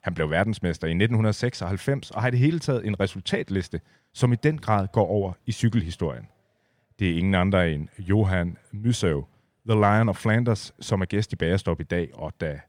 Han blev verdensmester i 1996 og har i det hele taget en resultatliste, som i den grad går over i cykelhistorien. Det er ingen andre end Johan Nysøv, The Lion of Flanders, som er gæst i Bagerstop i dag. Og da